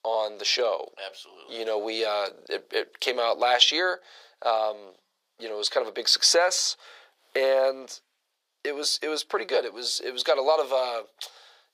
on the show. Absolutely. You know, we uh, it it came out last year. Um, you know, it was kind of a big success, and it was it was pretty good. It was it was got a lot of. Uh,